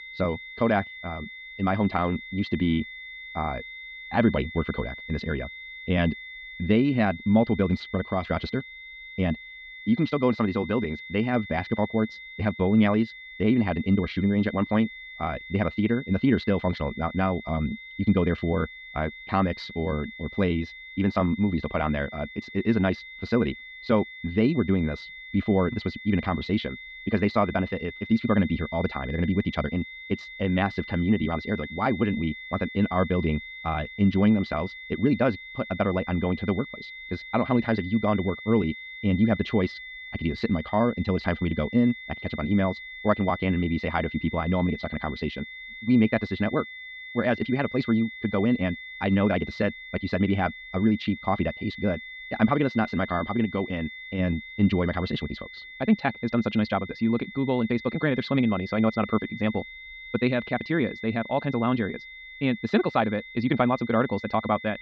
so Kodak um, in my hometown used to be uh, everybody worked for Kodak in this area, and they had multiple buildings spread across Rochester, and. You can still go into some of these old buildings. They have basketball courts. They have bowling alleys. They even had an indoor shooting range at one point. Uh, they have a theater, and the theater is still functional now. now um, you can go there for uh, comics or or plays, even some movies. They'll put on there. Uh, it's it is a nice facility. So they were doing this before this was even a conversation. Because they saw the benefit. If, if these people are going to be here all the time and they're going to be with each other, and it's a massive community around this area, they're like, why wouldn't we want them in our building, uh, enjoying themselves? It really does put a better light on going to the workplace. Because I don't know how many times have you gone to work early and you have the choice. I could either sit in my car until it's time for me to go in, and I can catch up on emails. Or I can walk in and maybe say hi to a few people. I know I'm gonna get stuck in a conversation. We make that decision at work. Whereas if you had a place where you could go in and I know that I get to sit, like you said, maybe have a really cheap coffee that tastes good, yeah. I'm probably gonna not sit in my car. I'm probably gonna go in and enjoy my conversation with these folks. I think tech has done such a nice job of this. You look at Google and Facebook, and granted they're swimming in money, so I know it's not a perfect example. But they have cafeterias, they have all kinds of lounge areas. And the cynical side of it is you can find lots of good articles that talk about that